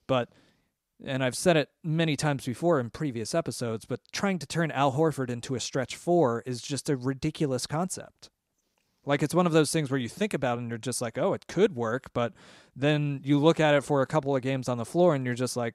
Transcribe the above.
but and I've said it many times before in previous episodes, but trying to turn Al Horford into a stretch four is just a ridiculous concept. Like, it's one of those things where you think about it and you're just like, oh, it could work. But then you look at it for a couple of games on the floor and you're just